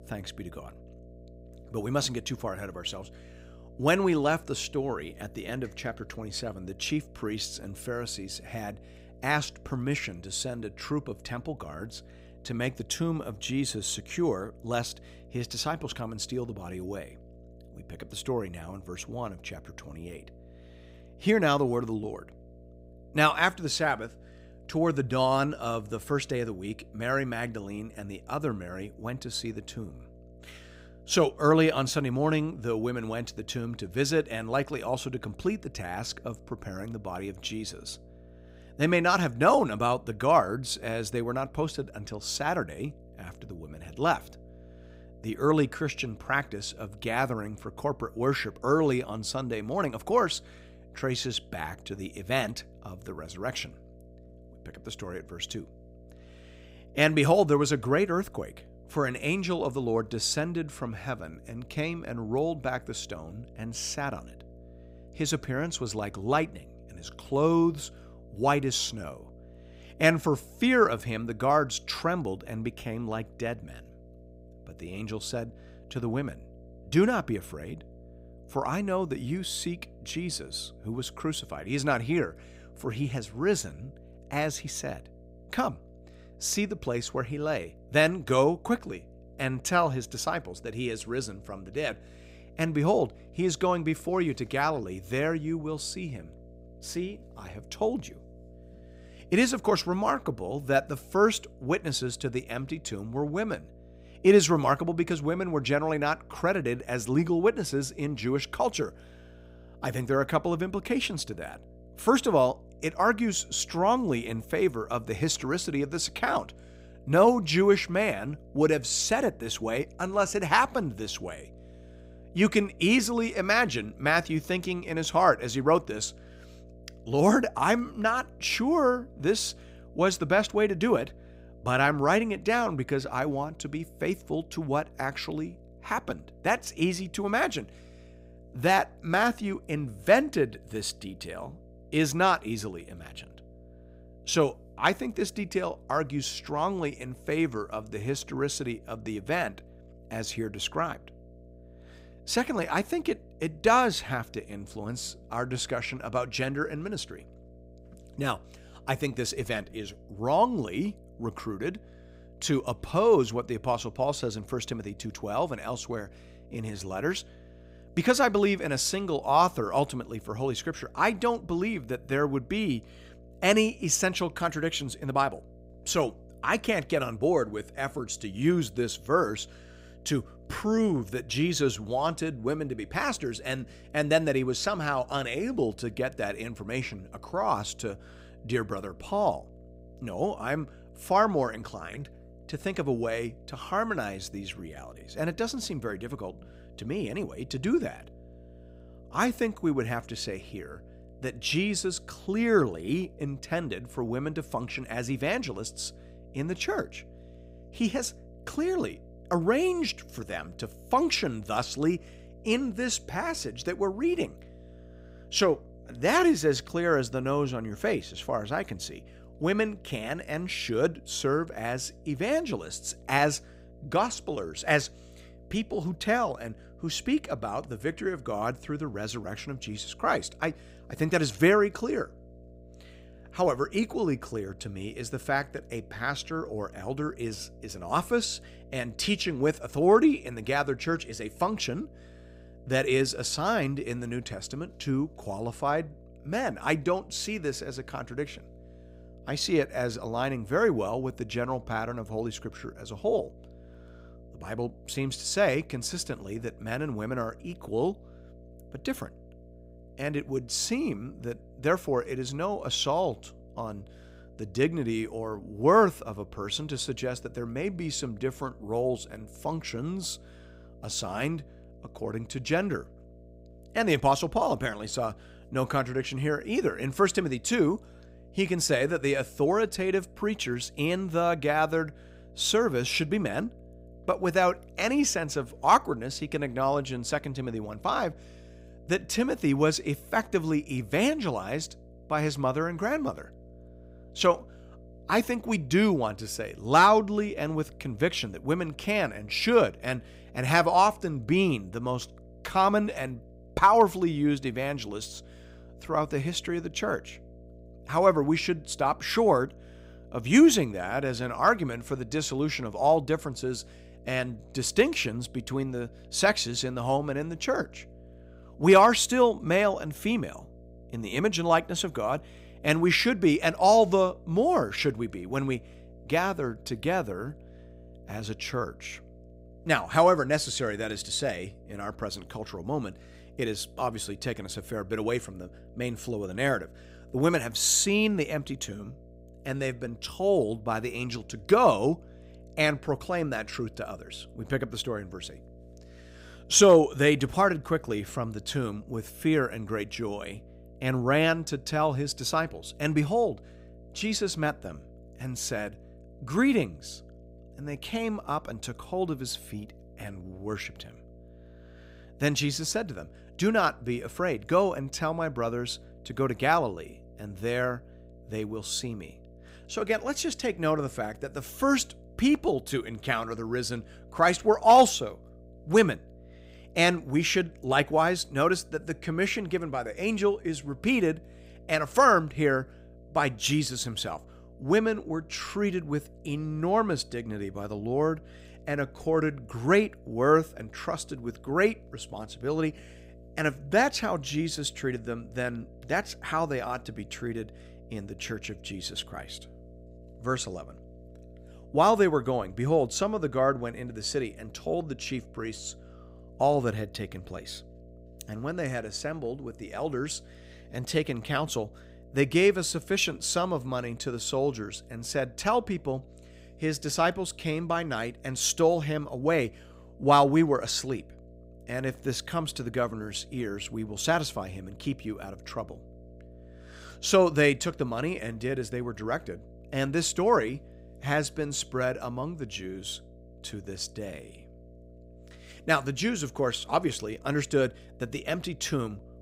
Thanks be to God. But we mustn't get too far ahead of ourselves. When we left the story at the end of chapter 27, the chief priests and Pharisees had Asked permission to send a troop of temple guards to make the tomb of Jesus secure, lest his disciples come and steal the body away. We pick up the story now in verse 1 of chapter 28. Hear now the word of the Lord. Now, after the Sabbath, toward the dawn of the first day of the week, Mary Magdalene and the other Mary went to see the tomb. So, early on Sunday morning, the women went to the tomb to visit and likely also to complete the task of preparing the body of Jesus. They may not have known about the guards as they were not posted until Saturday after the women had left. The early Christian practice of gathering for corporate worship early on Sunday morning of course traces back to the event of the resurrection. We pick up the story at verse 2. And behold there was a great earthquake for an angel of the Lord descended from heaven and came and rolled back the stone and sat on it. His appearance was like lightning and his clothes White as snow. And for fear of him, the guards trembled and became like dead men. But the angel said to the women, Do not be afraid, for I know that you seek Jesus who was crucified. He is not here, for he has risen as he said. Come, see the place where he lay. Then go quickly and tell his disciples that he has risen from the dead. And behold, he is going before you to Galilee. There you will see him. See, I have told you. It is, of course, remarkable that the first witnesses to the empty tomb were women. It is remarkable because women were generally not credited as legal witnesses in Jewish culture. I think there are a couple of implications to that. First of all, it argues strongly in favor of the historicity of this account. No Jewish man would have said it this way unless it happened this way. You can easily imagine Matthew thinking in his heart as he wrote this. Lord, I'm not sure this was the best way to do it, but I'm writing it down because I want to be faithful to what actually happened. That's easy to imagine. That Matthew invented this detail is not easily imagined. So I think this detail argues strongly in favor of the historicity of the event as here described. Secondly, I think it it does have to influence our discussion about gender and ministry. Now, I think this event is wrongly recruited to oppose what the apostle Paul says in 1 Timothy 2:12 and elsewhere in his letters. Because I believe in a single author ultimately for Holy Scripture, I don't believe that there would be any essential contradictions in the Bible. So, I can't get on board with efforts to use this verse to prove that Jesus wanted women to be pastors and and then that he was somehow unable to get that information across to dear brother Paul. No, I'm far more inclined to think of a way to harmonize these realities, and it doesn't seem very difficult to me anyway to do that. I think we would have to say here that Jesus clearly intended for women to function as evangelists in the church. He has clearly Arranged for them to function thusly in this passage that we're reading. So that is as clear as the nose on your face, as far as I can see. Women can and should serve as evangelists, as gospelers, as people who tell and who speak about the victory of God through the resurrection of Jesus Christ. I, I think that is very clear. However, equally clear to me is the fact that a pastor or elder is, is an office and teaching with authority in the gathered church is a function that is assigned in the New Testament to qualified men. I don't see this as a contradiction. I see it as aligning very well with the general pattern of Holy Scripture as a whole. The Bible seems to say consistently that men and women are equal but different. And it would seem that, therefore, it is no assault on the dignity or worth of a person to suggest that there may be some different roles and functions assigned according to gender. And the Apostle Paul apparently saw no contradiction here either. In 1 Timothy 2, he can say that the authoritative preachers in the gathered service should be men, but without any sense of awkwardness, he can acknowledge in 2 Timothy 1 5. That Timothy was effectively evangelized by his mother and grandmother. So, I think we do want to say loudly and with conviction that women can and should and, and have often been the most common and powerfully used evangelists throughout the history of the church. However, we should stop short of using that as an argument for the dissolution of all differences and distinctions between the sexes in the home and in the church. We are still male and female in the image and likeness of God, and we should be, and all the more should we be, when we gather together as a church. Now, however necessary that is to say in our present cultural moment, it has obviously taken us a fair bit away from the main flow of the narrative. The women have seen the empty tomb, and they've been told by the angel to go and proclaim that truth to others. We pick up the story in verse 8. So they departed quickly from the tomb with fear and great joy and ran to tell his disciples. And behold, Jesus met them and said, Greetings. And they came up and took hold of his feet and worshiped him. Then Jesus said to them, Do not be afraid. Go and tell my brothers to go to Galilee, and there they will see me. So again, let's just take note of the fact that the first people to encounter the risen Christ were also women. And we should likewise notice that the commission given by the angel is repeated and affirmed here by Jesus himself. Women were treated with enormous dignity by the Lord and accorded great worth and trusted with great responsibility. And if that's how Jesus treated them, then that's how they ought to be treated in the church of Jesus Christ. Verse 11 While they were going, behold, some of the guard went into the city and told the chief priests. All that had taken place. And when they had assembled with the elders and taken counsel, they gave a sufficient sum of money to the soldiers and said, Tell people his disciples came by night and stole him away while we were asleep. And if this comes to the governor's ears, we will satisfy him and keep you out of trouble. So they took the money and did as they were directed. And this story has been spread among the Jews to this day. Now, the Jews, of course, obviously understood that the empty tomb